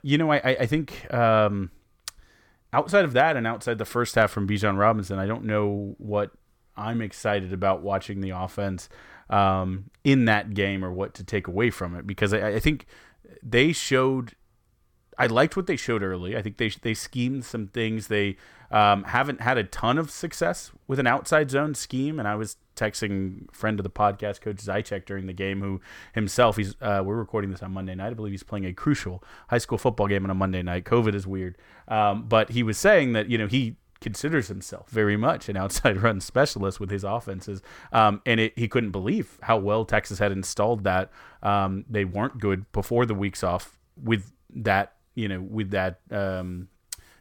you know, I I think um, outside of that and outside the first half from Bijan Robinson, I don't know what I'm excited about watching the offense um in that game or what to take away from it because I, I think they showed I liked what they showed early I think they they schemed some things they um haven't had a ton of success with an outside zone scheme and I was texting friend of the podcast coach zycheck during the game who himself he's uh we're recording this on Monday night I believe he's playing a crucial high school football game on a Monday night COVID is weird um but he was saying that you know he Considers himself very much an outside run specialist with his offenses, um, and it, he couldn't believe how well Texas had installed that. Um, they weren't good before the weeks off with that, you know, with that um,